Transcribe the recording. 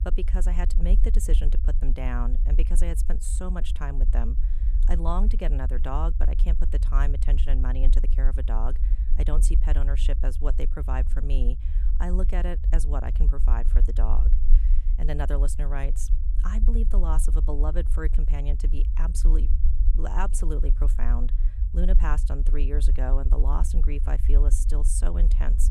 but because I had to make the decision to put them down and because I had spent so much time with them. I long to get another dog, but I can't put the time, attention, and money into the care of a dog. I don't see pet ownership as what they provide for me. I look at it as what I can provide for the dog. And another listener writes, I believe the loss of a beloved furry companion to be absolutely Absolutely profound. Luna passed on three years ago, and the loss and grief I feel is still so intense.